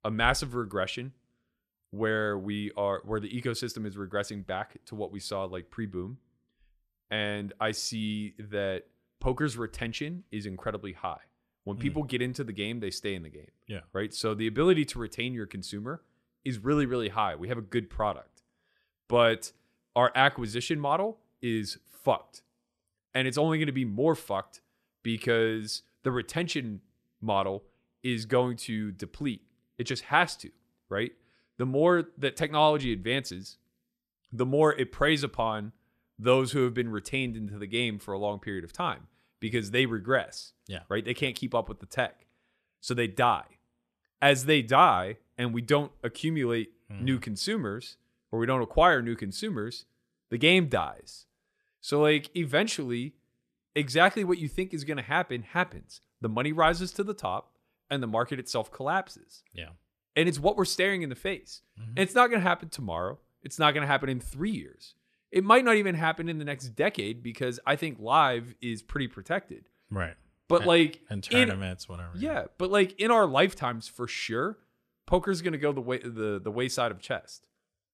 a massive regression where we are where the ecosystem is regressing back to what we saw like pre-boom, and I see that poker's retention is incredibly high. When mm-hmm. people get into the game, they stay in the game, yeah, right So the ability to retain your consumer is really, really high. We have a good product, but our acquisition model is fucked. and it's only going to be more fucked because the retention model is going to deplete. it just has to, right? the more that technology advances, the more it preys upon those who have been retained into the game for a long period of time because they regress, yeah. right? they can't keep up with the tech. so they die. as they die and we don't accumulate mm-hmm. new consumers or we don't acquire new consumers, the game dies. So like eventually exactly what you think is going to happen happens. The money rises to the top and the market itself collapses. Yeah. And it's what we're staring in the face. Mm-hmm. And it's not going to happen tomorrow. It's not going to happen in 3 years. It might not even happen in the next decade because I think live is pretty protected. Right. But and, like and tournaments in, whatever. Yeah, but like in our lifetimes for sure poker's going to go the, way, the the wayside of chess